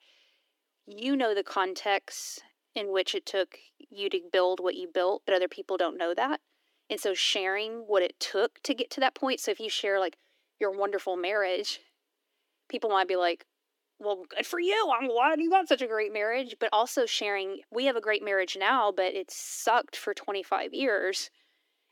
you know the context. In which it took you to build what you built, but other people don't know that. And so sharing what it took to get to that point. So if you share like your wonderful marriage, people might be like, well, good for you. I'm glad you got such a great marriage. But also sharing, we have a great marriage now, but it sucked for 25 years.